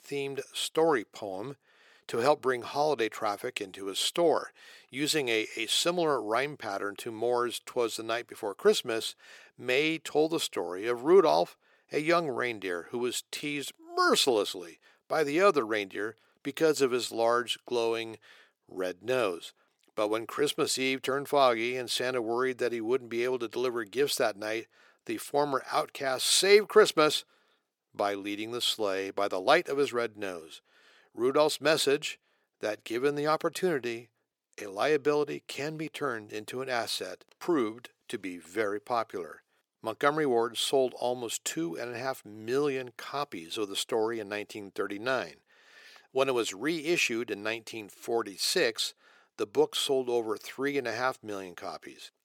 themed story poem to help bring holiday traffic into his store using a, a similar rhyme pattern to moore's twas the night before christmas may told the story of rudolph a young reindeer who was teased mercilessly by the other reindeer because of his large glowing red nose but when Christmas Eve turned foggy and Santa worried that he wouldn't be able to deliver gifts that night, the former outcast saved Christmas by leading the sleigh by the light of his red nose. Rudolph's message that given the opportunity, a liability can be turned into an asset proved to be very popular. Montgomery Ward sold almost two and a half million copies of the story in 1939. When it was reissued in 1946, the book sold over 3.5 million copies.